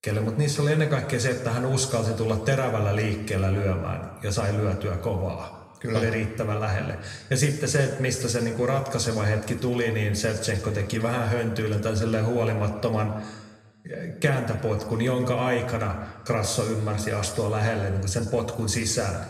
Mutta niissä oli ennen kaikkea se, että hän uskalsi tulla terävällä liikkeellä lyömään ja sai lyötyä kovaa. Kyllä. Hän oli riittävän lähelle. Ja sitten se, että mistä se niin ratkaiseva hetki tuli, niin Sevchenko teki vähän höntyillä tai huolimattoman kääntäpotkun, jonka aikana Krasso ymmärsi astua lähelle niin sen potkun sisään